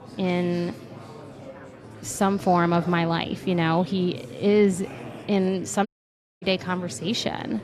in some form of my life you know he is in sometimes everyday conversation